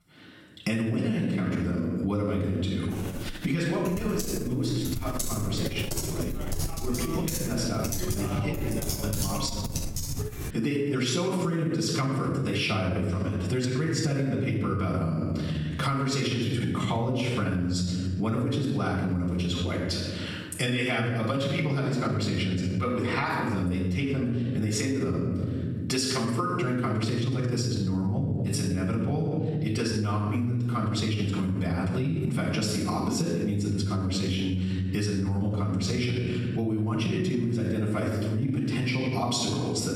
and when i encounter them what am i going to do because what we know is that most tough conversations right where people get messed up is when they hit an, an obstacle they they're so afraid of discomfort that they shy away from it there's a great study in the paper about um, conversations between college friends one of which is black and one of which is white and they have a bunch of people have these conversations but with half of them they take them and they say to them Discomfort during conversations like this is normal. It's inevitable. It does not mean that the conversation is going badly. In fact, just the opposite. It means that this conversation is a normal conversation. What we want you to do is identify three potential obstacles